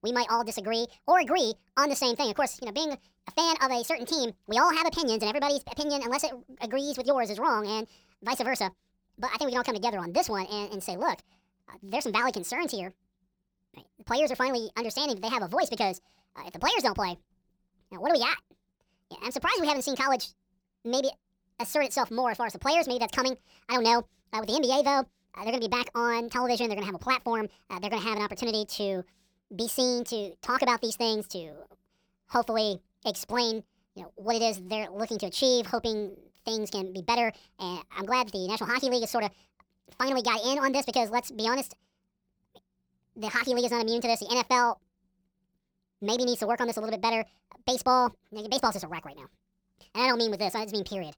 We might all disagree or agree on the same thing. Of course, you know, being a fan of a certain team, we all have opinions, and everybody's opinion, unless it agrees with yours, is wrong. and, Vice versa. But I think we can all come together on this one and, and say, look, uh, there's some valid concerns here. Right. The players are finally understanding that they have a voice because uh, if the players don't play, you know, what do we got? Yeah, I'm surprised we haven't seen college maybe assert itself more as far as the players. Maybe that's coming. I don't know. Uh, with the NBA, though. Uh, they're going to be back on television they're going to have a platform uh, they're going to have an opportunity to be seen to talk about these things to hopefully explain you know what it is they're looking to achieve hoping things can be better and I'm glad that the National Hockey League has sort of finally got in on this because let's be honest the hockey league is not immune to this. The NFL maybe needs to work on this a little bit better. Baseball, you know, baseball is just a wreck right now, and I don't mean with this. I just mean period.